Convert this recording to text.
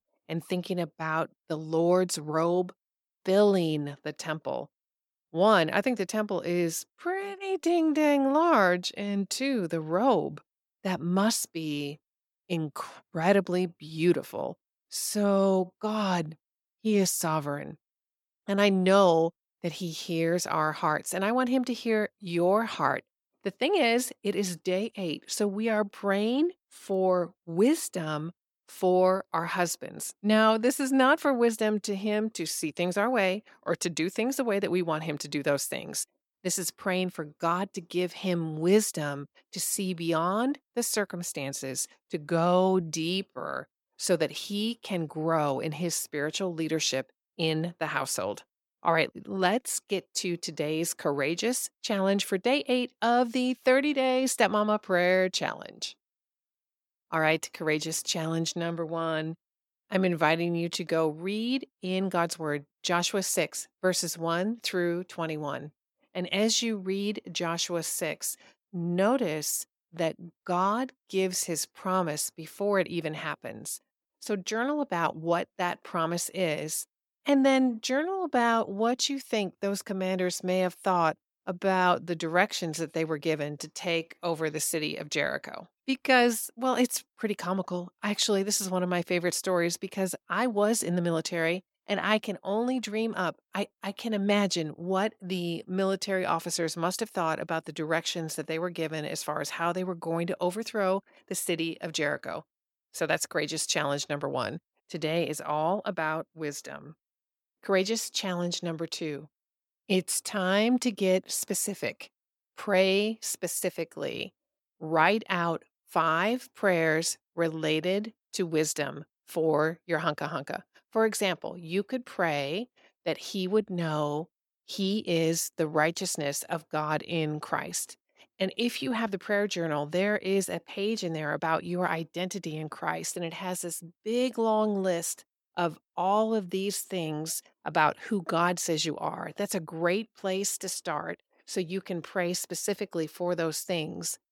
and thinking about the Lord's robe filling the temple, one, I think the temple is pretty ding dang large. And two, the robe that must be incredibly beautiful. So God, He is sovereign. And I know. That he hears our hearts, and I want him to hear your heart. The thing is, it is day eight. So we are praying for wisdom for our husbands. Now, this is not for wisdom to him to see things our way or to do things the way that we want him to do those things. This is praying for God to give him wisdom to see beyond the circumstances, to go deeper so that he can grow in his spiritual leadership in the household. All right, let's get to today's courageous challenge for day eight of the 30 day stepmama prayer challenge. All right, courageous challenge number one. I'm inviting you to go read in God's Word, Joshua 6, verses 1 through 21. And as you read Joshua 6, notice that God gives his promise before it even happens. So journal about what that promise is. And then journal about what you think those commanders may have thought about the directions that they were given to take over the city of Jericho. Because, well, it's pretty comical. Actually, this is one of my favorite stories because I was in the military, and I can only dream up I, I can imagine what the military officers must have thought about the directions that they were given as far as how they were going to overthrow the city of Jericho. So that's greatest challenge number one. Today is all about wisdom. Courageous challenge number two. It's time to get specific. Pray specifically. Write out five prayers related to wisdom for your hunka hunka. For example, you could pray that he would know he is the righteousness of God in Christ. And if you have the prayer journal, there is a page in there about your identity in Christ, and it has this big, long list. Of all of these things about who God says you are. That's a great place to start so you can pray specifically for those things.